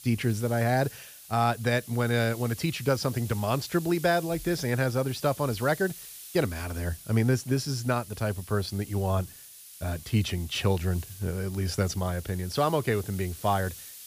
teachers that I had. Uh, that when a- when a teacher does something demonstrably bad like this and has other stuff on his record, get him out of there. I mean, this this is not the type of person that you want. Uh, teaching children. Uh, at least that's my opinion. So I'm okay with him being fired.